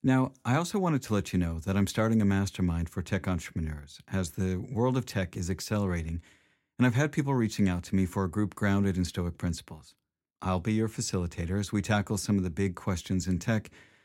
Now, I also wanted to let you know that I'm starting a mastermind for tech entrepreneurs as the world of tech is accelerating, and I've had people reaching out to me for a group grounded in Stoic principles. I'll be your facilitator as we tackle some of the big questions in tech